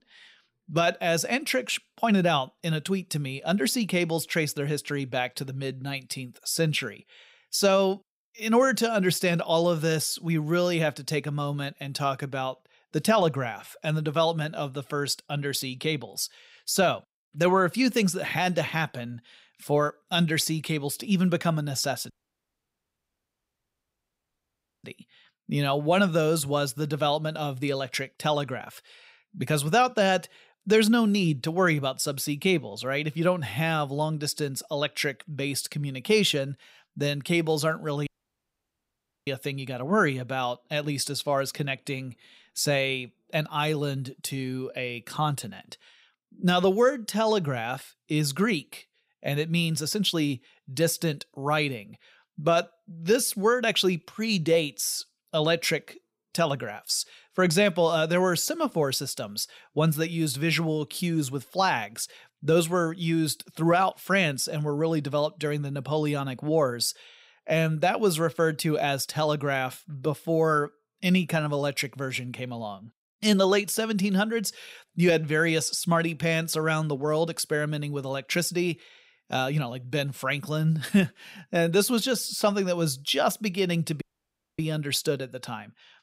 But as Antrix pointed out in a tweet to me, undersea cables trace their history back to the mid 19th century. So, in order to understand all of this, we really have to take a moment and talk about the telegraph and the development of the first undersea cables. So, there were a few things that had to happen for undersea cables to even become a necessity. You know, one of those was the development of the electric telegraph. Because without that, there's no need to worry about subsea cables, right? If you don't have long distance electric based communication, then cables aren't really a thing you got to worry about, at least as far as connecting, say, an island to a continent. Now, the word telegraph is Greek, and it means essentially distant writing. But this word actually predates electric telegraphs. For example, uh, there were semaphore systems, ones that used visual cues with flags. Those were used throughout France and were really developed during the Napoleonic Wars. And that was referred to as telegraph before any kind of electric version came along. In the late 1700s, you had various smarty pants around the world experimenting with electricity, uh, you know, like Ben Franklin. and this was just something that was just beginning to be understood at the time.